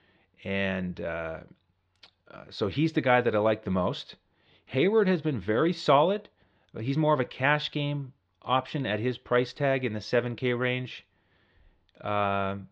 And uh, uh, so he's the guy that I like the most hayward has been very solid he's more of a cash game option at his price tag in the 7k range uh,